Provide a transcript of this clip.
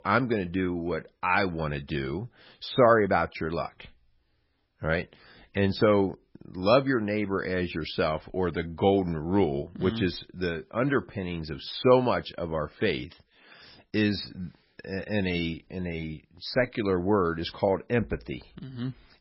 I'm going to do what I want to do. Sorry about your luck. All right? And so love your neighbor as yourself or the golden rule, which mm-hmm. is the underpinnings of so much of our faith, is in a, in a secular word is called empathy. Mm-hmm.